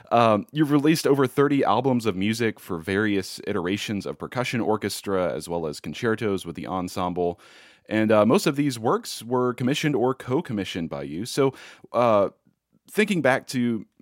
you've released over 30 albums of music for various iterations of percussion orchestra, as well as concertos with the ensemble. And uh, most of these works were commissioned or co commissioned by you. So, uh, thinking back to